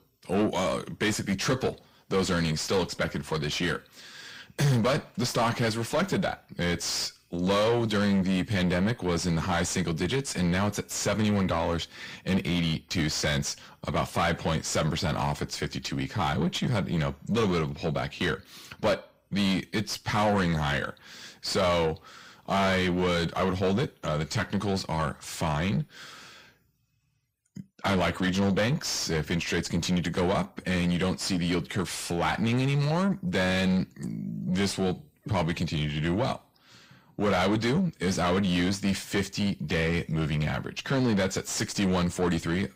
oh, uh, basically triple those earnings still expected for this year. but the stock has reflected that. It's low during the pandemic was in the high single digits and now it's at $71.82, about 5.7% off its 52-week high, which you've had, you know, a little bit of a pullback here. But the it's powering higher. So, I would I would hold it. Uh, the technicals are fine. I like regional banks if interest rates continue to go up and you don't see the yield curve flattening anymore, then this will probably continue to do well. What I would do is I would use the 50-day moving average. Currently, that's at